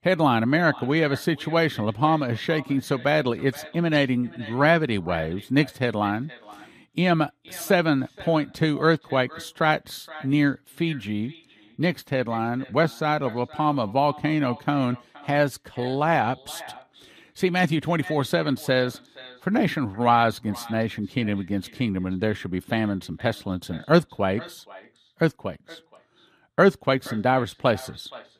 Headline: America. We have a situation. La Palma is shaking so badly it's emanating gravity waves. Next headline: M seven point two earthquake strikes near Fiji next headline west side of la palma volcano cone has collapsed see matthew 24 7 says for nation will rise against nation kingdom against kingdom and there shall be famines and pestilence and earthquakes earthquakes earthquakes in divers places